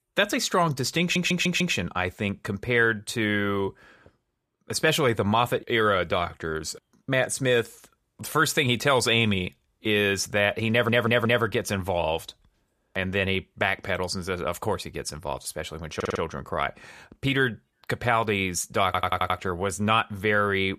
That's a strong distinction, I think, compared to. Especially the Moffat era doctors. Matt Smith, the first thing he tells Amy is that he never gets involved. And then he backpedals and says, Of course he gets involved, especially when children cry. Peter Capaldi's doctor was not very